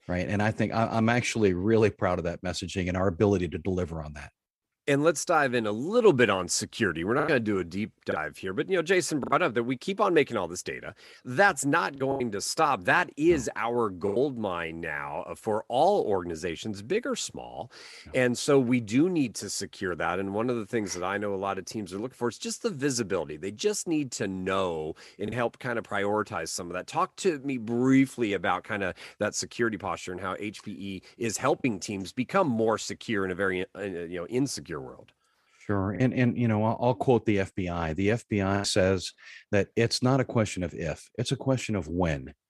Right. And I think I, I'm actually really proud of that messaging and our ability to deliver on that. And let's dive in a little bit on security. We're not going to do a deep dive here, but you know, Jason brought up that we keep on making all this data. That's not going to stop. That is no. our gold mine now for all organizations, big or small. No. And so we do need to secure that. And one of the things that I know a lot of teams are looking for is just the visibility. They just need to know and help kind of prioritize some of that. Talk to me briefly about kind of that security posture and how HPE is helping teams become more secure in a very you know insecure. World. Sure. And, and you know, I'll, I'll quote the FBI. The FBI says that it's not a question of if, it's a question of when